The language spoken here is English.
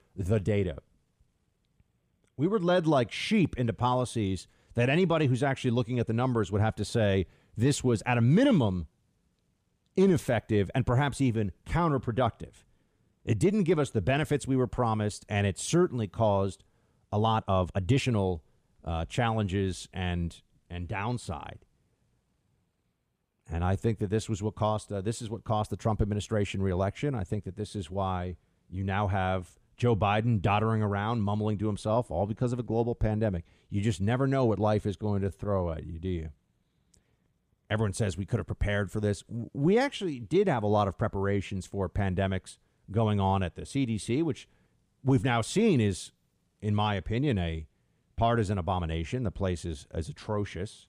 the data. we were led like sheep into policies that anybody who's actually looking at the numbers would have to say, this was at a minimum, Ineffective and perhaps even counterproductive. It didn't give us the benefits we were promised, and it certainly caused a lot of additional uh, challenges and and downside. And I think that this was what cost. Uh, this is what cost the Trump administration reelection. I think that this is why you now have Joe Biden doddering around, mumbling to himself, all because of a global pandemic. You just never know what life is going to throw at you, do you? everyone says we could have prepared for this. we actually did have a lot of preparations for pandemics going on at the cdc, which we've now seen is, in my opinion, a partisan abomination. the place is as atrocious.